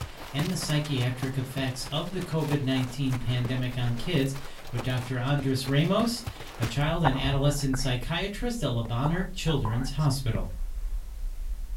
and the psychiatric effects of the COVID 19 pandemic on kids with Dr. Andres Ramos, a child and adolescent psychiatrist at Labaner Children's Hospital.